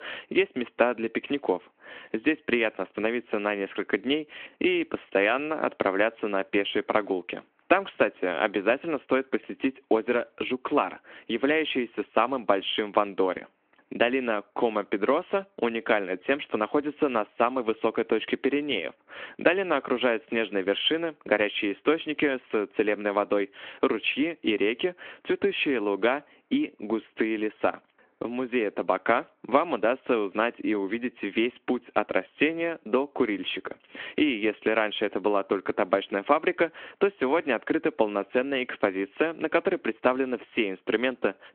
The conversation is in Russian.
есть места для пикников. Здесь приятно остановиться на несколько дней и постоянно отправляться на пешие прогулки. Там, кстати, обязательно стоит посетить озеро Жуклар, являющееся самым большим в Андоре. Долина Кома Педроса уникальна тем, что находится на самой высокой точке Пиренеев. Долина окружает снежные вершины, горячие источники с целебной водой, ручьи и реки, цветущие луга и густые леса. В музее табака вам удастся узнать и увидеть весь путь от растения до курильщика. И если раньше это была только табачная фабрика, то сегодня открыта полноценная экспозиция, на которой представлены все инструменты,